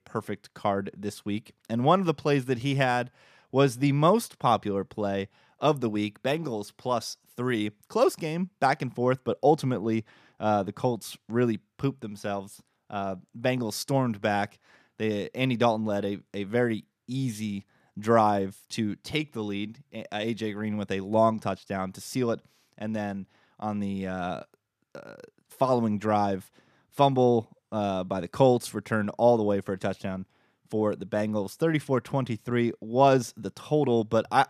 perfect card this week. And one of the plays that he had was the most popular play of the week. Bengals plus three. Close game, back and forth, but ultimately uh, the Colts really pooped themselves. Uh, Bengals stormed back. They, Andy Dalton led a, a very easy drive to take the lead. A.J. Green with a long touchdown to seal it. And then on the uh, uh, following drive, Fumble uh, by the Colts, returned all the way for a touchdown for the Bengals. 34 23 was the total, but I-,